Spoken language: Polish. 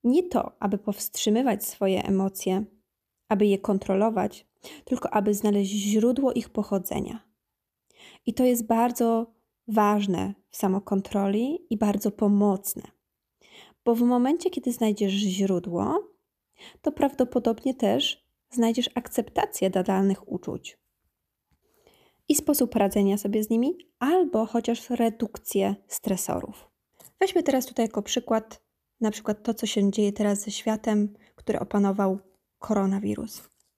nie to, aby powstrzymywać swoje emocje, aby je kontrolować, tylko aby znaleźć źródło ich pochodzenia. I to jest bardzo. Ważne w samokontroli i bardzo pomocne. Bo w momencie, kiedy znajdziesz źródło, to prawdopodobnie też znajdziesz akceptację dadalnych uczuć i sposób radzenia sobie z nimi, albo chociaż redukcję stresorów. Weźmy teraz tutaj jako przykład na przykład to, co się dzieje teraz ze światem, który opanował koronawirus.